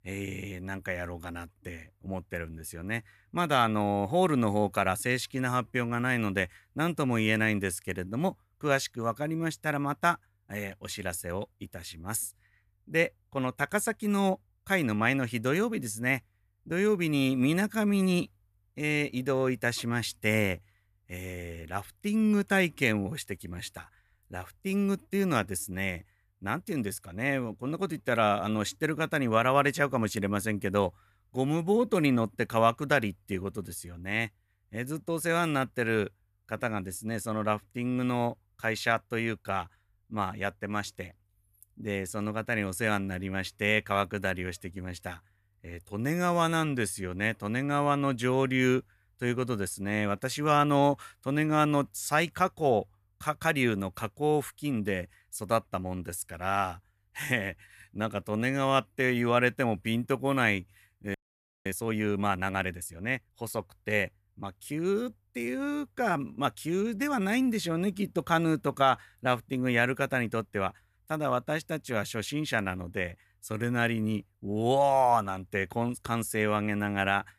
何、えー、かやろうかなって思ってるんですよね。まだあのホールの方から正式な発表がないので何とも言えないんですけれども詳しく分かりましたらまた、えー、お知らせをいたします。でこの高崎の会の前の日土曜日ですね土曜日にみなかみに、えー、移動いたしまして、えー、ラフティング体験をしてきました。ラフティングっていうのはですね何て言うんですかね。こんなこと言ったら、あの知ってる方に笑われちゃうかもしれませんけど、ゴムボートに乗って川下りっていうことですよねえ。ずっとお世話になってる方がですね、そのラフティングの会社というか、まあやってまして、で、その方にお世話になりまして、川下りをしてきました。え利根川なんですよね。利根川の上流ということですね。私は、あの、利根川の再加工下流の河口付近で育ったもんですから、えー、なんか利根川って言われてもピンとこない、えー、そういうまあ流れですよね細くて、まあ、急っていうか、まあ、急ではないんでしょうねきっとカヌーとかラフティングやる方にとってはただ私たちは初心者なのでそれなりに「うおお!」なんて歓声を上げながら